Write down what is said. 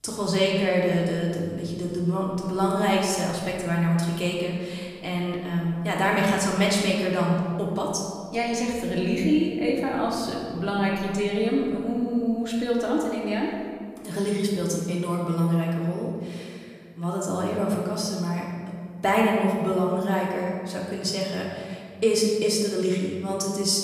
toch wel zeker... de, de, de, een beetje de, de, de belangrijkste aspecten... waar naar wordt gekeken. En um, ja, daarmee gaat zo'n matchmaker dan op pad. Ja, je zegt religie... Eva, als belangrijk criterium. Hoe speelt dat in India... De religie speelt een enorm belangrijke rol. We hadden het al eerder over kasten, maar bijna nog belangrijker zou ik kunnen zeggen, is, is de religie. Want het is